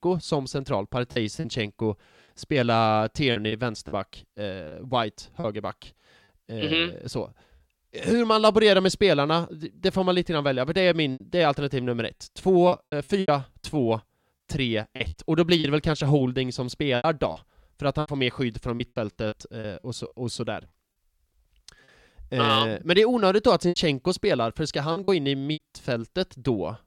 som central. Partey-Zinchenko spela Tierney vänsterback, e, White, högerback. E, mm-hmm. Så. Hur man laborerar med spelarna, det får man lite grann välja, för det, det är alternativ nummer ett. 2-4-2 3-1, och då blir det väl kanske holding som spelar då för att han får mer skydd från mittfältet och, så, och sådär uh, men det är onödigt då att Sinchenko spelar för ska han gå in i mittfältet då